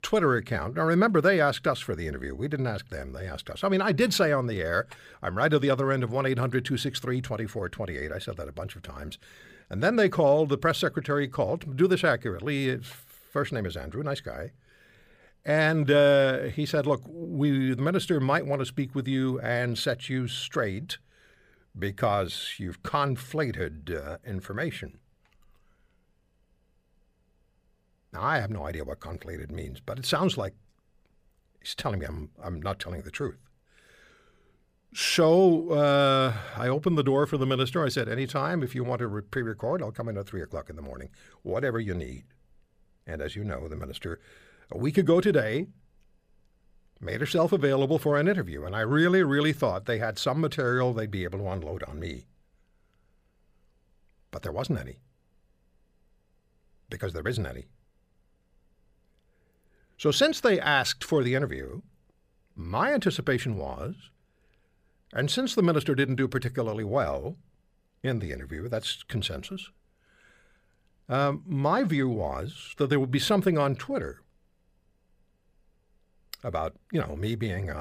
Twitter account. Now, remember, they asked us for the interview. We didn't ask them. They asked us. I mean, I did say on the air, "I'm right at the other end of 1-800-263-2428." I said that a bunch of times. And then they called. The press secretary called. Do this accurately. First name is Andrew. Nice guy. And uh, he said, "Look, we the minister might want to speak with you and set you straight because you've conflated uh, information. Now, I have no idea what conflated means, but it sounds like he's telling me i'm I'm not telling the truth. So uh, I opened the door for the minister. I said, Anytime if you want to pre-record, I'll come in at three o'clock in the morning, whatever you need. And as you know, the minister a week ago today, made herself available for an interview, and i really, really thought they had some material they'd be able to unload on me. but there wasn't any. because there isn't any. so since they asked for the interview, my anticipation was, and since the minister didn't do particularly well in the interview, that's consensus, uh, my view was that there would be something on twitter, about you know me being a,